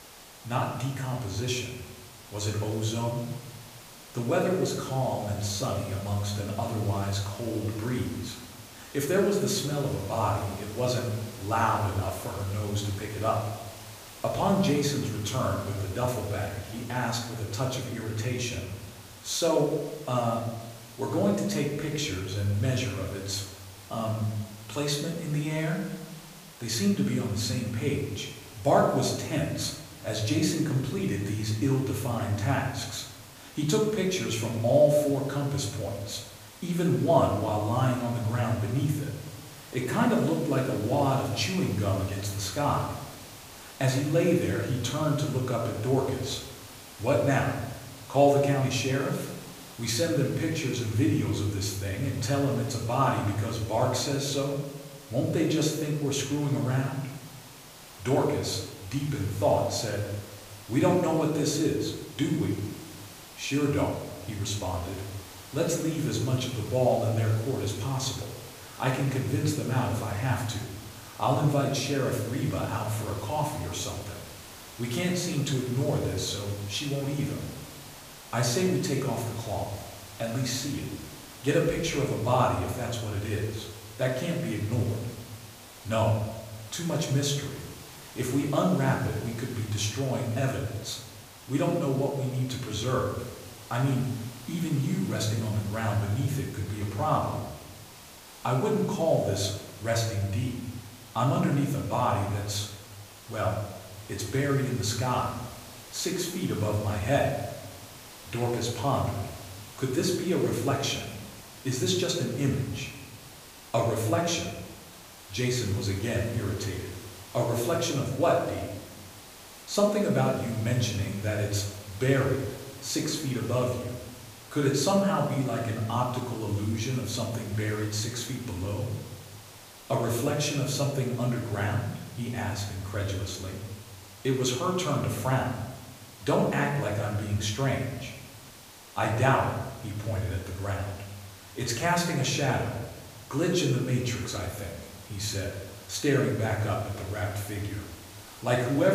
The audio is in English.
Not decomposition. Was it ozone? The weather was calm and sunny amongst an otherwise cold breeze. If there was the smell of a body it wasn't loud enough for her nose to pick it up Upon Jason's return with the duffel bag he asked with a touch of irritation so uh we're going to take pictures and measure of its um placement in the air they seemed to be on the same page bark was tense as Jason completed these ill-defined tasks he took pictures from all four compass points even one while lying on the ground beneath it. It kind of looked like a wad of chewing gum against the sky. As he lay there, he turned to look up at Dorcas. What now? Call the county sheriff? We send them pictures and videos of this thing and tell them it's a body because Bark says so? Won't they just think we're screwing around? Dorcas, deep in thought, said, We don't know what this is, do we? Sure don't, he responded. Let's leave as much of the ball in their court as possible. I can convince them out if I have to. I'll invite Sheriff Reba out for a coffee or something. We can't seem to ignore this, so she won't either. I say we take off the cloth. At least see it. Get a picture of a body if that's what it is. That can't be ignored. No. Too much mystery. If we unwrap it, we could be destroying evidence. We don't know what we need to preserve. I mean, even you resting on the ground beneath it could be a problem. I wouldn't call this resting D. I'm underneath a body that's well, it's buried in the sky. Six feet above my head. Dorcas pondered. Could this be a reflection? Is this just an image? A reflection? Jason was again irritated. A reflection of what, D? Something about you mentioning that it's buried, six feet above you. Could it somehow be like an optical illusion of something buried six feet below? A reflection of something underground? he asked incredulously. It was her turn to frown. Don't act like I'm being strange. I doubt it, he pointed at the ground. It's casting a shadow. Glitch in the Matrix, I think, he said, staring back up at the rapt figure. Like